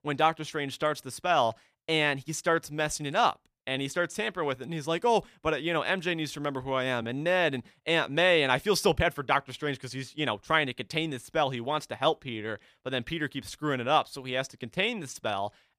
when Doctor Strange starts the spell and he starts messing it up. And he starts tampering with it and he's like, oh, but, you know, MJ needs to remember who I am. And Ned and Aunt May. And I feel so bad for Doctor Strange because he's, you know, trying to contain this spell. He wants to help Peter. But then Peter keeps screwing it up so he has to contain the spell.